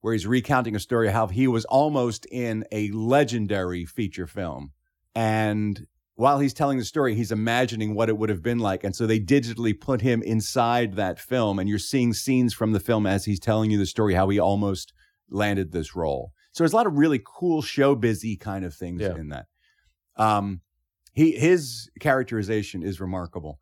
where he's recounting a story of how he was almost in a legendary feature film. And while he's telling the story, he's imagining what it would have been like. And so they digitally put him inside that film. And you're seeing scenes from the film as he's telling you the story, how he almost landed this role. So there's a lot of really cool show busy kind of things yeah. in that. Um, he his characterization is remarkable.